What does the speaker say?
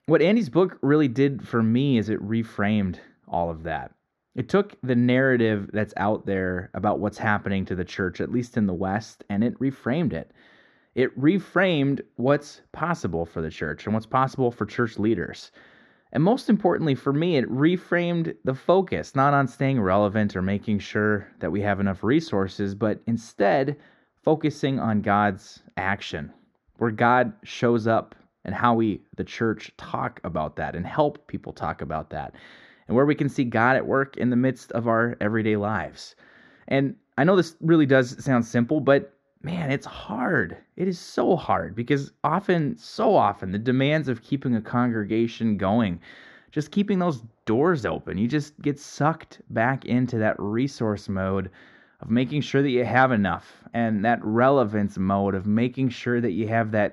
what Andy's book really did for me is it reframed all of that. It took the narrative that's out there about what's happening to the church, at least in the West, and it reframed it. It reframed what's possible for the church and what's possible for church leaders. And most importantly for me, it reframed the focus, not on staying relevant or making sure that we have enough resources, but instead focusing on God's action, where God shows up and how we, the church, talk about that and help people talk about that. And where we can see God at work in the midst of our everyday lives. And I know this really does sound simple, but man, it's hard. It is so hard because often, so often, the demands of keeping a congregation going, just keeping those doors open, you just get sucked back into that resource mode of making sure that you have enough and that relevance mode of making sure that you have that.